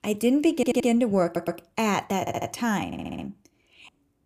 I didn't begin to work at that time.